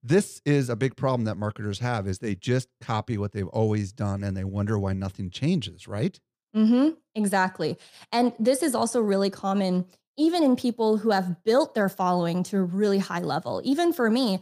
this is a big problem that marketers have is they just copy what they've always done and they wonder why nothing changes right mm-hmm exactly and this is also really common even in people who have built their following to a really high level even for me